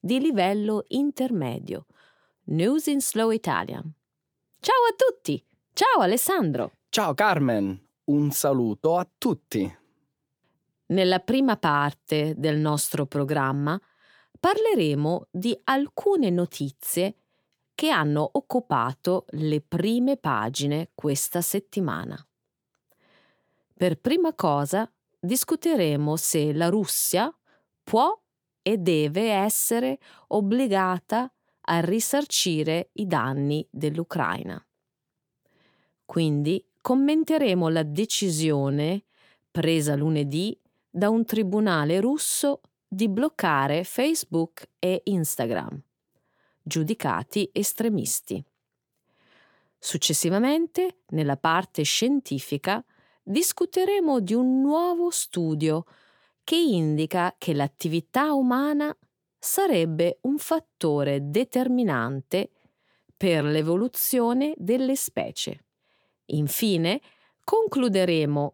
di livello intermedio News in Slow Italian. Ciao a tutti. Ciao Alessandro. Ciao Carmen. Un saluto a tutti. Nella prima parte del nostro programma parleremo di alcune notizie che hanno occupato le prime pagine questa settimana. Per prima cosa discuteremo se la Russia può e deve essere obbligata a risarcire i danni dell'Ucraina. Quindi commenteremo la decisione presa lunedì da un tribunale russo di bloccare Facebook e Instagram giudicati estremisti. Successivamente, nella parte scientifica, discuteremo di un nuovo studio che indica che l'attività umana sarebbe un fattore determinante per l'evoluzione delle specie. Infine, concluderemo